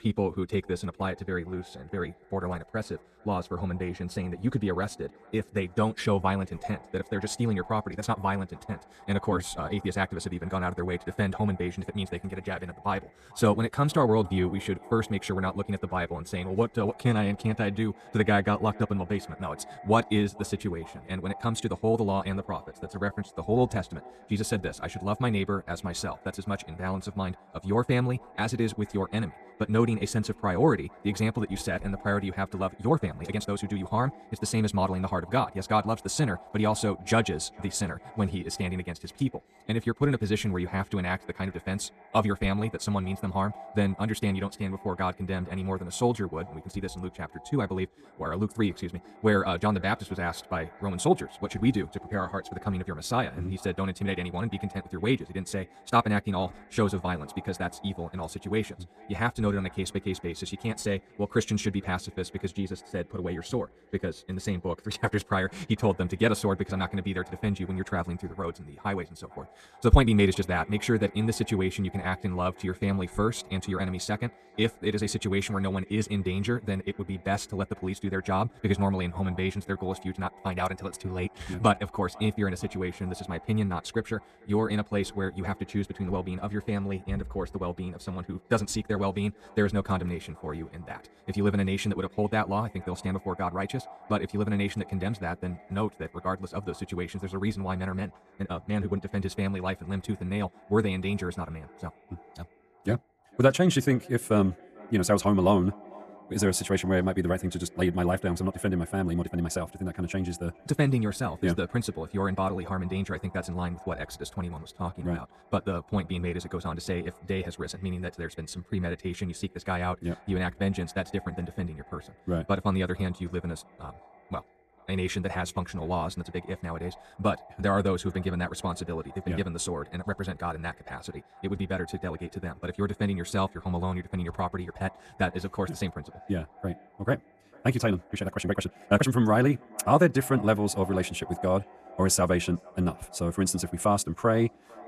people who take this and apply it to very loose and very borderline oppressive laws for home invasion, saying that you could be arrested. If they don't show violent intent, that if they're just stealing your property, that's not violent intent. And of course, uh, atheist activists have even gone out of their way to defend home invasion if it means they can get a jab in at the Bible. So when it comes to our worldview, we should first make sure we're not looking at the Bible and saying, "Well, what uh, what can I and can't I do to the guy who got locked up in my basement?" No, it's what is the situation. And when it comes to the whole the law and the prophets, that's a reference to the whole Old Testament. Jesus said this, I should love my neighbor as myself. That's as much in balance of mind of your family as it is with your enemy. But noting a sense of priority, the example that you set and the priority you have to love your family against those who do you harm, it's the same as modeling the heart of God. Yes, God loves the sinner, but he also judges the sinner when he is standing against his people. And if you're put in a position where you have to enact the kind of defense, of your family, that someone means them harm, then understand you don't stand before God condemned any more than a soldier would. And we can see this in Luke chapter 2, I believe, or Luke 3, excuse me, where uh, John the Baptist was asked by Roman soldiers, What should we do to prepare our hearts for the coming of your Messiah? And mm-hmm. he said, Don't intimidate anyone and be content with your wages. He didn't say, Stop enacting all shows of violence because that's evil in all situations. Mm-hmm. You have to note it on a case by case basis. You can't say, well, Christians should be pacifists because Jesus said, put away your sword. Because in the same book, three chapters prior, he told them to get a sword because I'm not going to be there to defend you when you're traveling through the roads and the highways and so forth. So the point being made is just that make sure that in the situation you can act in love to your family first and to your enemy second. If it is a situation where no one is in danger, then it would be best to let the police do their job because normally in home invasions, their goal is for you to not find out until it's too late. Yeah. But of course, if you're in a situation, this is my opinion, not scripture, you're in a place where you have to choose between the well being of your family and, of course, the well being of someone who doesn't seek their well being. There is no condemnation for you in that. If you live in a nation that would uphold that law, I think they'll stand before God righteous. But if you live in a nation that condemns that, then note that regardless of those situations, there's a reason why men are men. And a man who wouldn't defend his family, life, and limb, tooth and nail, were they in danger, is not a man. So, yeah. Yeah. Would that change? Do you think if, um, you know, say I was home alone, is there a situation where it might be the right thing to just lay my life down because i'm not defending my family more defending myself do you think that kind of changes the defending yourself is yeah. the principle if you're in bodily harm and danger i think that's in line with what exodus 21 was talking right. about but the point being made is it goes on to say if day has risen meaning that there's been some premeditation you seek this guy out yep. you enact vengeance that's different than defending your person right. but if on the other hand you live in a um, well a nation that has functional laws, and that's a big if nowadays, but there are those who have been given that responsibility. They've been yeah. given the sword and represent God in that capacity. It would be better to delegate to them. But if you're defending yourself, your home alone, you're defending your property, your pet, that is, of course, yeah. the same principle. Yeah, great. Well, great. Thank you, Taylor. Appreciate that question. Great question. Uh, question from Riley Are there different levels of relationship with God, or is salvation? enough so for instance if we fast and pray